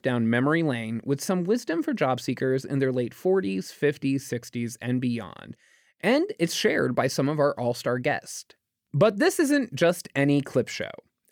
down memory lane with some wisdom for job seekers in their late 40s, 50s, 60s, and beyond. And it's shared by some of our all star guests. But this isn't just any clip show.